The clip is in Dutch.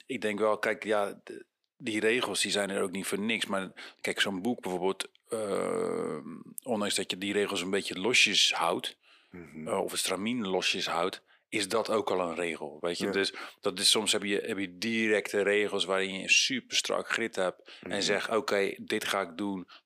ik denk wel, kijk, ja... die regels die zijn er ook niet voor niks. Maar kijk, zo'n boek bijvoorbeeld... Uh, ondanks dat je die regels een beetje losjes houdt... Mm-hmm. Uh, of het stramien losjes houdt is Dat ook al een regel, weet je, ja. dus dat is, soms heb je, heb je directe regels waarin je super strak grid hebt mm-hmm. en zeg oké, okay, dit ga ik doen.